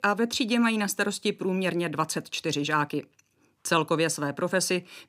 a ve třídě mají na starosti průměrně 24 žáky. Celkově své profesi